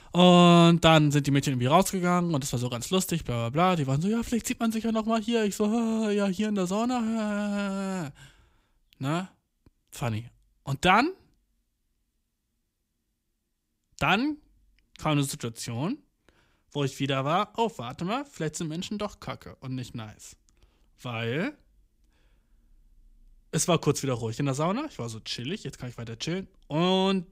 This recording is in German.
Und dann sind die Mädchen irgendwie rausgegangen und das war so ganz lustig, bla bla bla. Die waren so, ja, vielleicht sieht man sich ja nochmal hier. Ich so, ja, hier in der Sonne. Ne, funny. Und dann, dann kam eine Situation, wo ich wieder war, oh, warte mal, vielleicht sind Menschen doch Kacke und nicht nice. Weil es war kurz wieder ruhig in der Sauna. Ich war so chillig, jetzt kann ich weiter chillen. Und